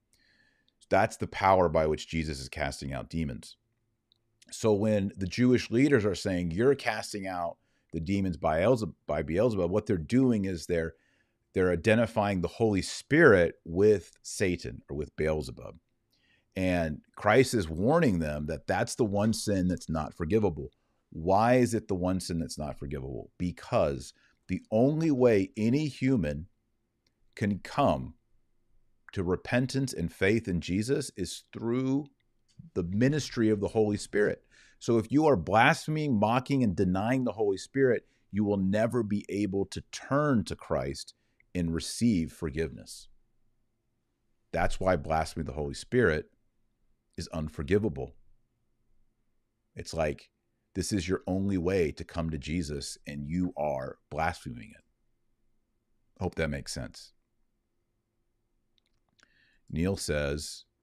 so that's the power by which jesus is casting out demons so when the jewish leaders are saying you're casting out the demons by Elze- by beelzebub what they're doing is they're they're identifying the holy spirit with satan or with beelzebub and christ is warning them that that's the one sin that's not forgivable why is it the one sin that's not forgivable because the only way any human can come to repentance and faith in Jesus is through the ministry of the Holy Spirit. So if you are blaspheming, mocking and denying the Holy Spirit, you will never be able to turn to Christ and receive forgiveness. That's why blasphemy of the Holy Spirit is unforgivable. It's like, this is your only way to come to Jesus and you are blaspheming it. Hope that makes sense. Neil says,